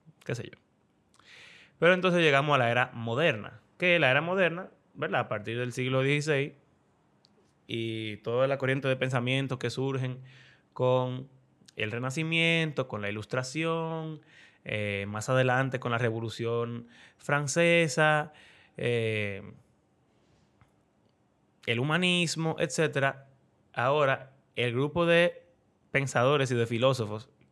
qué sé yo. Pero entonces llegamos a la era moderna. Que la era moderna, ¿verdad? A partir del siglo XVI y toda la corriente de pensamiento que surgen con el Renacimiento, con la Ilustración, eh, más adelante con la Revolución Francesa... Eh, el humanismo, etcétera. Ahora el grupo de pensadores y de filósofos